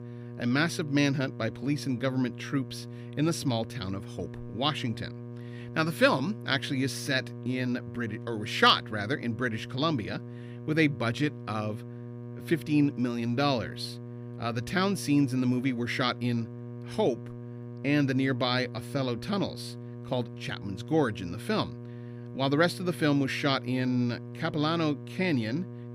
a massive manhunt by police and government troops in the small town of Hope, Washington. Now, the film actually is set in, Briti- or was shot, rather, in British Columbia with a budget of $15 million. Uh, the town scenes in the movie were shot in Hope and the nearby Othello Tunnels, called Chapman's Gorge in the film. While the rest of the film was shot in Capilano Canyon,